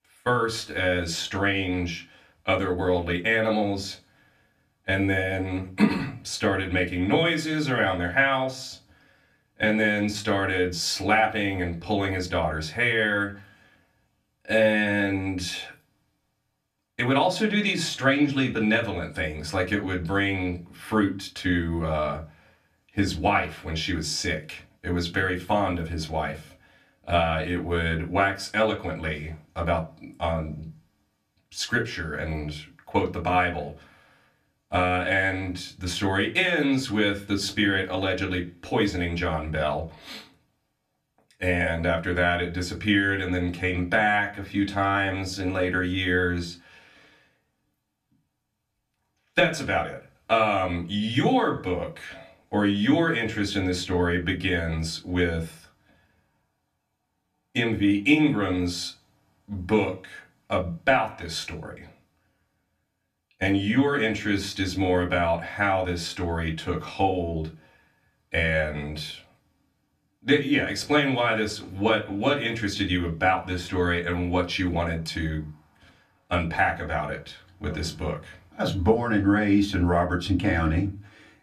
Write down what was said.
first as strange otherworldly animals and then started making noises around their house and then started slapping and pulling his daughter's hair and it would also do these strangely benevolent things, like it would bring fruit to uh, his wife when she was sick. It was very fond of his wife. Uh, it would wax eloquently about on scripture and quote the Bible. Uh, and the story ends with the spirit allegedly poisoning John Bell. And after that, it disappeared and then came back a few times in later years. That's about it. Um, your book or your interest in this story begins with M.V. Ingram's book about this story. And your interest is more about how this story took hold. And th- yeah, explain why this, what, what interested you about this story and what you wanted to unpack about it with okay. this book. I was born and raised in Robertson County,